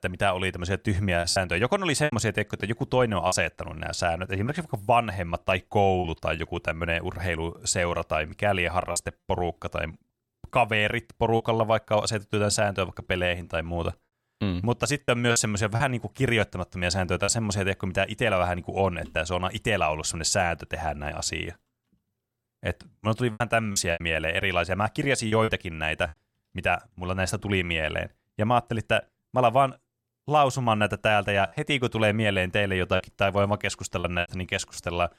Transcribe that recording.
mitä oli tämmöisiä tyhmiä sääntöjä. Joko ne oli semmoisia, että joku toinen on asettanut nämä säännöt. Esimerkiksi vaikka vanhemmat tai koulu tai joku tämmöinen urheiluseura tai mikäli harrasteporukka tai kaverit porukalla vaikka on asetettu jotain sääntöä vaikka peleihin tai muuta. Mm. Mutta sitten on myös semmoisia vähän niin kuin kirjoittamattomia sääntöjä tai semmoisia, että mitä itsellä vähän niin kuin on, että se on itsellä ollut semmoinen sääntö tehdä näin asiaa. Mulla tuli vähän tämmöisiä mieleen erilaisia. Mä kirjasin joitakin näitä, mitä mulla näistä tuli mieleen. Ja mä ajattelin, että mä alan vaan lausumaan näitä täältä, ja heti kun tulee mieleen teille jotakin, tai voi vaan keskustella näistä, niin keskustellaan.